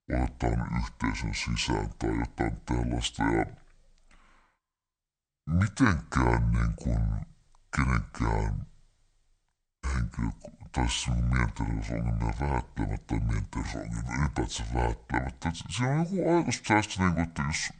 otetaan yhteisön sisään tai jotain tällaista. Ja mitenkään niin kuin kenenkään henkilö, tai siis niin mielenterveysongelmia välttämättä tai mielenterveysongelmia ylipäätänsä välttämättä, Siinä on joku ajatus tästä, että jos